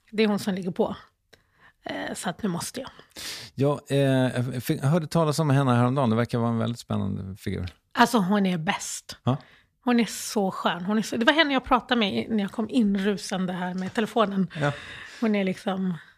Det är hon som ligger på. Eh, så att nu måste jag. Ja, eh, jag hörde talas om henne här häromdagen, det verkar vara en väldigt spännande figur. Alltså hon är bäst. Hon är så skön. Hon är så, det var henne jag pratade med när jag kom in inrusande här med telefonen. Ja. Hon är liksom